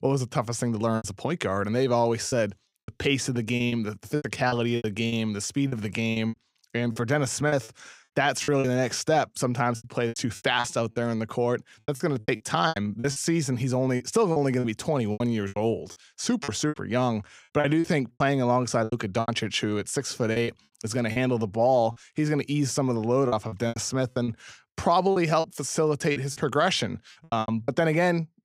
what was the toughest thing to learn as a point guard and they've always said the pace of the game the physicality of the game the speed of the game and for Dennis Smith that's really the next step. Sometimes he plays too fast out there in the court. That's going to take time. This season he's only still only going to be 21 years old, super super young. But I do think playing alongside Luka Doncic, who at six foot eight is going to handle the ball. He's going to ease some of the load off of Dennis Smith and probably help facilitate his progression. Um, but then again.